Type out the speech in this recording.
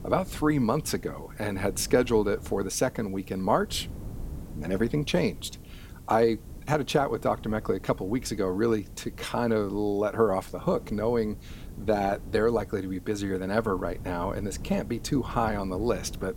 about three months ago and had scheduled it for the second week in March, and then everything changed. I Had a chat with Dr. Meckley a couple weeks ago, really to kind of let her off the hook, knowing that they're likely to be busier than ever right now. And this can't be too high on the list, but